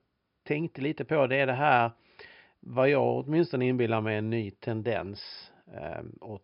tänkte lite på det är det här vad jag åtminstone inbillar mig en ny tendens. Och